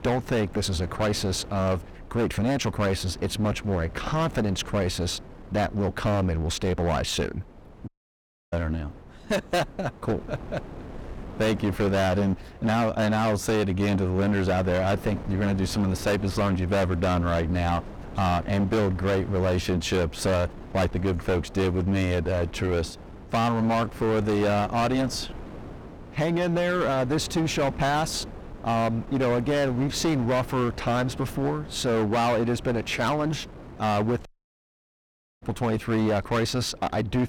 don't think this is a crisis of great financial crisis. It's much more a confidence crisis that will come and will stabilize soon. Well, better now. cool. Thank you for that. And and I, and I'll say it again to the lenders out there. I think you're going to do some of the safest loans you've ever done right now, uh, and build great relationships. Uh, like the good folks did with me at, at Truist. Final remark for the uh, audience Hang in there. Uh, this too shall pass. Um, you know, again, we've seen rougher times before. So while it has been a challenge uh, with this April 23 uh, crisis, I, I do